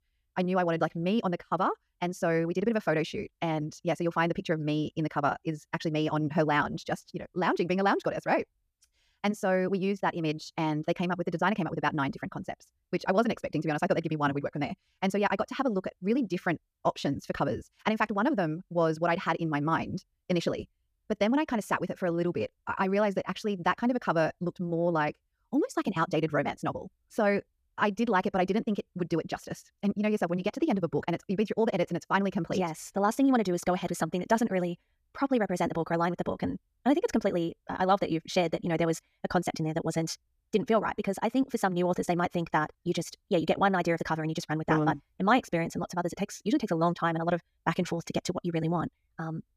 I knew I wanted like me on the cover. And so we did a bit of a photo shoot. And yeah, so you'll find the picture of me in the cover is actually me on her lounge, just, you know, lounging, being a lounge goddess, right? And so we used that image and they came up with, the designer came up with about nine different concepts, which I wasn't expecting, to be honest. I thought they'd give me one and we'd work from there. And so, yeah, I got to have a look at really different options for covers. And in fact, one of them was what I'd had in my mind initially. But then when I kind of sat with it for a little bit, I realized that actually that kind of a cover looked more like almost like an outdated romance novel. So I did like it, but I didn't think it would do it justice. And you know yourself, when you get to the end of a book and it's you've been through all the edits and it's finally complete. Yes. The last thing you want to do is go ahead with something that doesn't really properly represent the book or align with the book and and I think it's completely I love that you've shared that, you know, there was a concept in there that wasn't didn't feel right because I think for some new authors they might think that you just yeah, you get one idea of the cover and you just run with that, Um, but in my experience and lots of others it takes usually takes a long time and a lot of back and forth to get to what you really want um,